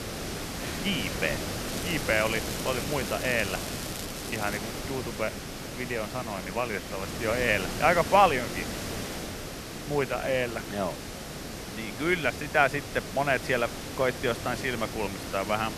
J.P. J.P. Oli, oli muita eellä. Ihan niin kuin YouTube-videon sanoin, niin valitettavasti jo eellä. Ja aika paljonkin muita eellä. Joo. Niin kyllä, sitä sitten monet siellä koitti jostain silmäkulmista vähän,